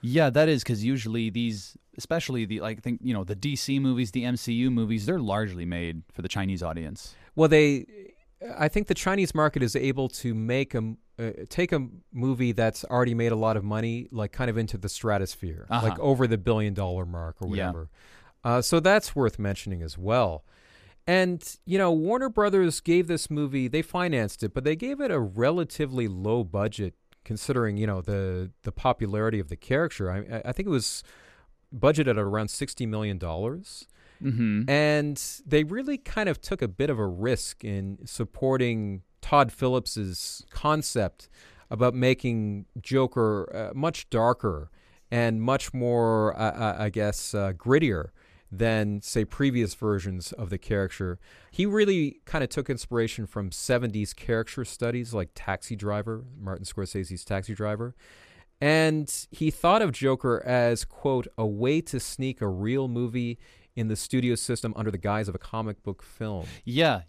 Yeah, that is because usually these, especially the like, I think you know the DC movies, the MCU movies, they're largely made for the Chinese audience. Well, they, I think the Chinese market is able to make a uh, take a movie that's already made a lot of money, like kind of into the stratosphere, uh-huh. like over the billion dollar mark or whatever. Yeah. Uh, so that's worth mentioning as well and you know warner brothers gave this movie they financed it but they gave it a relatively low budget considering you know the the popularity of the character i i think it was budgeted at around 60 million dollars mm-hmm. and they really kind of took a bit of a risk in supporting todd phillips's concept about making joker uh, much darker and much more, uh, I guess, uh, grittier than, say, previous versions of the character. He really kind of took inspiration from 70s character studies like Taxi Driver, Martin Scorsese's Taxi Driver. And he thought of Joker as, quote, a way to sneak a real movie. In the studio system, under the guise of a comic book film. Yeah,